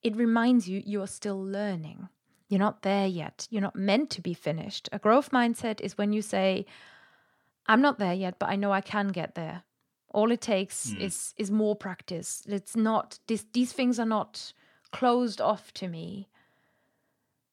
it reminds you you are still learning. You're not there yet. You're not meant to be finished. A growth mindset is when you say I'm not there yet, but I know I can get there. All it takes mm. is is more practice. It's not this, these things are not Closed off to me.